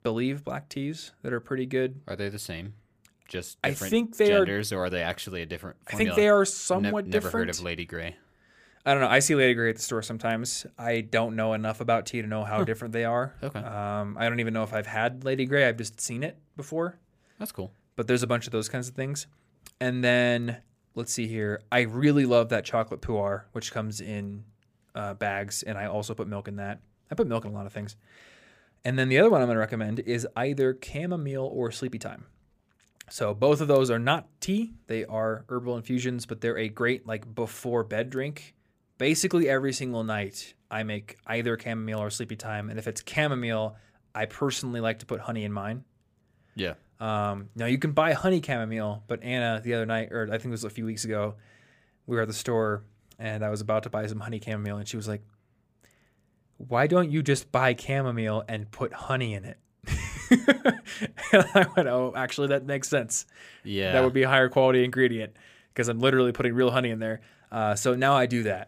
believe black teas that are pretty good. Are they the same? Just different I think they genders, are, or are they actually a different? Formula? I think they are somewhat ne- different never heard of Lady Grey. I don't know. I see Lady Gray at the store sometimes. I don't know enough about tea to know how huh. different they are. okay. um I don't even know if I've had Lady Grey. I've just seen it before. That's cool. but there's a bunch of those kinds of things. And then let's see here. I really love that chocolate puar, which comes in. Uh, bags and I also put milk in that. I put milk in a lot of things. And then the other one I'm going to recommend is either chamomile or sleepy time. So both of those are not tea, they are herbal infusions, but they're a great like before bed drink. Basically, every single night, I make either chamomile or sleepy time. And if it's chamomile, I personally like to put honey in mine. Yeah. Um, now, you can buy honey chamomile, but Anna, the other night, or I think it was a few weeks ago, we were at the store. And I was about to buy some honey chamomile, and she was like, "Why don't you just buy chamomile and put honey in it?" and I went, "Oh, actually, that makes sense. Yeah, that would be a higher quality ingredient because I'm literally putting real honey in there." Uh, so now I do that.